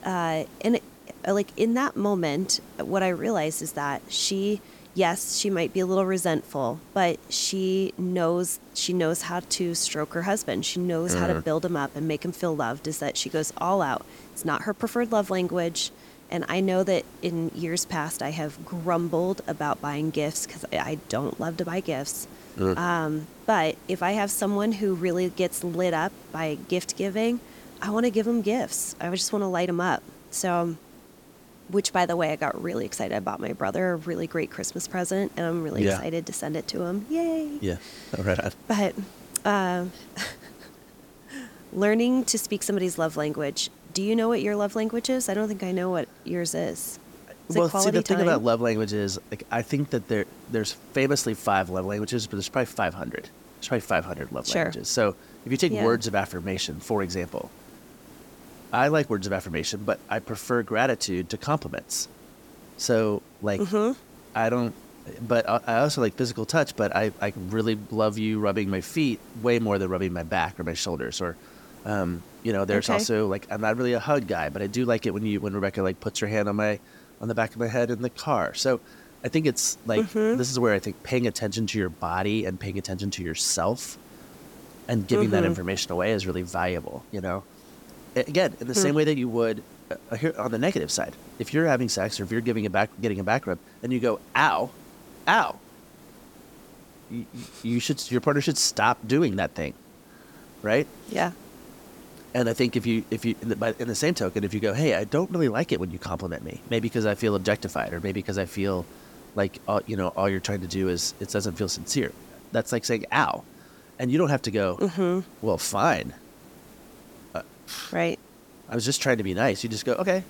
uh, and it, like in that moment, what I realized is that she, yes, she might be a little resentful, but she knows, she knows how to stroke her husband. She knows uh-huh. how to build him up and make him feel loved, is that she goes all out. It's not her preferred love language. And I know that in years past, I have grumbled about buying gifts because I don't love to buy gifts. Uh-huh. Um, but if I have someone who really gets lit up by gift giving, I want to give them gifts. I just want to light them up. So, which, by the way, I got really excited about my brother—a really great Christmas present—and I'm really yeah. excited to send it to him. Yay! Yeah, All right. But um, learning to speak somebody's love language. Do you know what your love language is? I don't think I know what yours is. is well, it see, the time? thing about love languages, like I think that there, there's famously five love languages, but there's probably 500. There's probably 500 love sure. languages. So if you take yeah. words of affirmation, for example. I like words of affirmation, but I prefer gratitude to compliments. So, like, mm-hmm. I don't. But I also like physical touch. But I, I, really love you rubbing my feet way more than rubbing my back or my shoulders. Or, um, you know, there's okay. also like, I'm not really a hug guy, but I do like it when you, when Rebecca like puts her hand on my, on the back of my head in the car. So, I think it's like mm-hmm. this is where I think paying attention to your body and paying attention to yourself, and giving mm-hmm. that information away is really valuable. You know again in the mm-hmm. same way that you would uh, here on the negative side if you're having sex or if you're giving a back getting a back rub and you go ow, ow you, you should your partner should stop doing that thing, right? Yeah And I think if you if you in the, by, in the same token if you go, hey, I don't really like it when you compliment me maybe because I feel objectified or maybe because I feel like uh, you know all you're trying to do is it doesn't feel sincere. That's like saying ow and you don't have to go mm-hmm. well fine right I was just trying to be nice you just go okay I